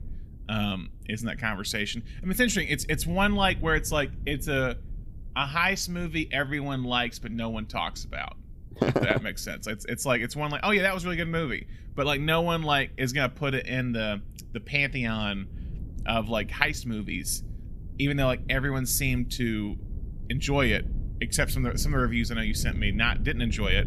um, isn't that conversation? I mean, it's interesting. It's it's one like where it's like it's a a heist movie everyone likes but no one talks about. if that makes sense. It's it's like it's one like oh yeah that was a really good movie but like no one like is gonna put it in the the pantheon of like heist movies even though like everyone seemed to enjoy it except some of the, some of the reviews I know you sent me not didn't enjoy it